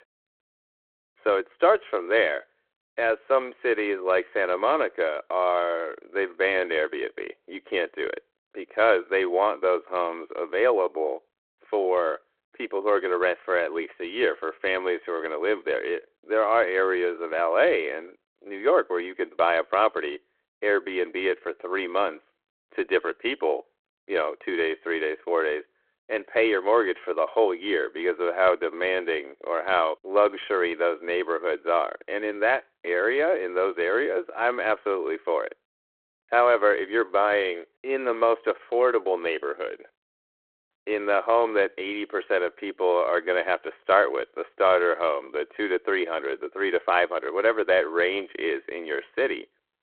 so it starts from there as some cities like Santa Monica are they've banned airbnb you can't do it because they want those homes available for people who are going to rent for at least a year for families who are going to live there it, there are areas of la and new york where you could buy a property airbnb it for three months to different people you know two days three days four days and pay your mortgage for the whole year because of how demanding or how luxury those neighborhoods are and in that area in those areas i'm absolutely for it however if you're buying in the most affordable neighborhood in the home that 80% of people are going to have to start with, the starter home, the two to 300, the three to 500, whatever that range is in your city,